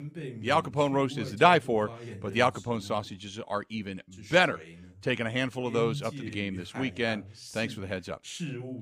the Al Capone roast is to die for, but the Al Capone sausages are even better. Taking a handful of those up to the game this weekend. Thanks for the heads up.